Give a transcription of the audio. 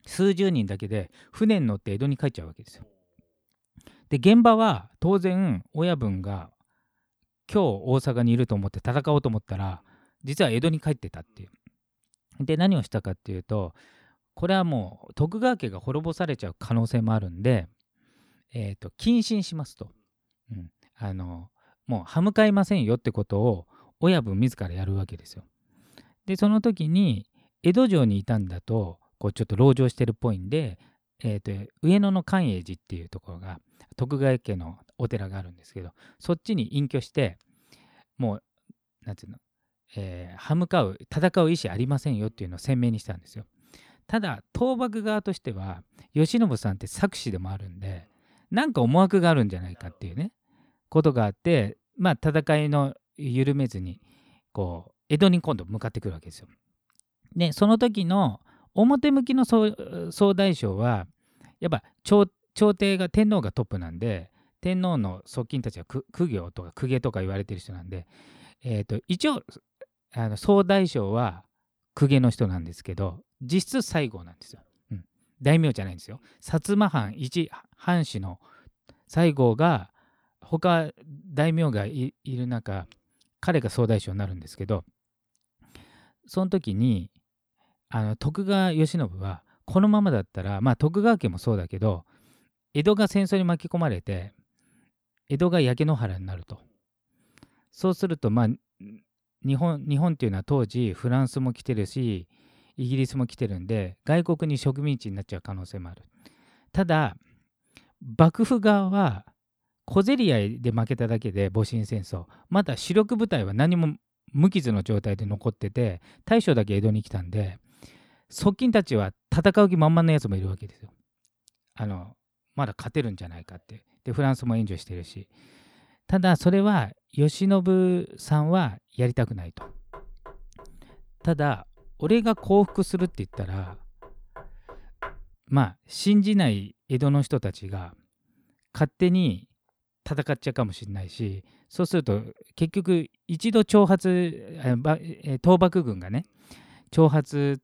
数十人だけで船に乗って江戸に帰っちゃうわけですよ。で現場は当然親分が今日大阪にいると思って戦おうと思ったら実は江戸に帰ってたっていう。で何をしたかっていうとこれはもう徳川家が滅ぼされちゃう可能性もあるんで謹慎、えー、しますと、うんあの。もう歯向かいませんよってことを親分自らやるわけですよ。でその時に江戸城にいたんだとこうちょっと籠城してるっぽいんで、えー、と上野の寛永寺っていうところが。徳川家のお寺があるんですけどそっちに隠居してもう何て言うの、えー、歯向かう戦う意思ありませんよっていうのを鮮明にしたんですよただ倒幕側としては慶喜さんって作詞でもあるんでなんか思惑があるんじゃないかっていうねことがあってまあ戦いの緩めずにこう江戸に今度向かってくるわけですよでその時の表向きの総,総大将はやっぱ朝朝廷が天皇がトップなんで天皇の側近たちはく公家とか公家とか言われてる人なんで、えー、と一応あの総大将は公家の人なんですけど実質西郷なんですよ、うん、大名じゃないんですよ薩摩藩一藩士の西郷が他大名がい,いる中彼が総大将になるんですけどその時にあの徳川慶喜はこのままだったらまあ徳川家もそうだけど江戸が戦争に巻き込まれて江戸が焼け野原になるとそうするとまあ日本というのは当時フランスも来てるしイギリスも来てるんで外国に植民地になっちゃう可能性もあるただ幕府側は小競り合いで負けただけで戊辰戦争まだ主力部隊は何も無傷の状態で残ってて大将だけ江戸に来たんで側近たちは戦う気満々なやつもいるわけですよあのまだ勝てててるるんじゃないかってでフランスも援助してるしただそれは慶喜さんはやりたくないと。ただ俺が降伏するって言ったらまあ信じない江戸の人たちが勝手に戦っちゃうかもしれないしそうすると結局一度挑発倒幕軍がね挑発